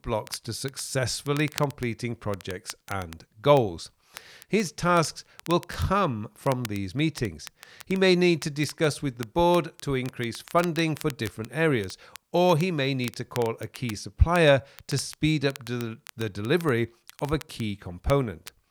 blocks to successfully completing projects and goals. His tasks will come from these meetings. He may need to discuss with the board to increase funding for different areas, or he may need to call a key supplier to speed up de- the delivery of a key component.